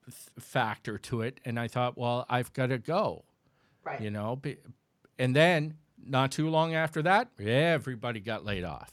th- factor to it and i thought well i've got to go right you know be, and then not too long after that everybody got laid off